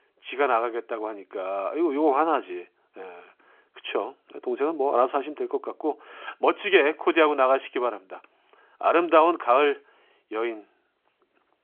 지가 나가겠다고 하니까, 이거, 이거 화나지. 예. 그죠 동생은 뭐, 알아서 하시면 될것 같고, 멋지게 코디하고 나가시기 바랍니다. 아름다운 가을